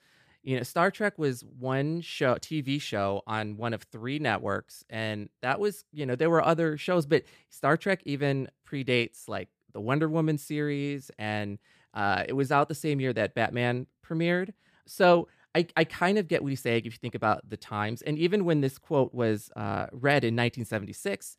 you know star trek was one show tv show on one of three networks and that was you know there were other shows but star trek even predates like the wonder woman series and uh, it was out the same year that batman premiered so I, I kind of get what he's saying if you think about the times and even when this quote was uh, read in 1976,